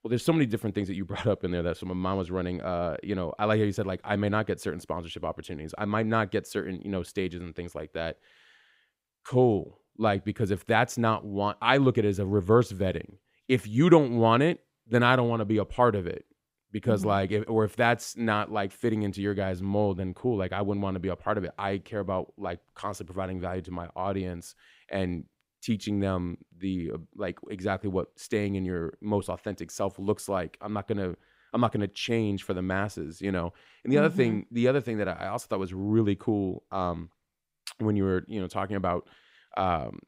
well, there's so many different things that you brought up in there that. So my mom was running. Uh, you know, I like how you said like I may not get certain sponsorship opportunities. I might not get certain you know stages and things like that. Cool like because if that's not what I look at it as a reverse vetting if you don't want it then I don't want to be a part of it because mm-hmm. like if, or if that's not like fitting into your guy's mold then cool like I wouldn't want to be a part of it I care about like constantly providing value to my audience and teaching them the like exactly what staying in your most authentic self looks like I'm not going to I'm not going to change for the masses you know and the mm-hmm. other thing the other thing that I also thought was really cool um when you were you know talking about um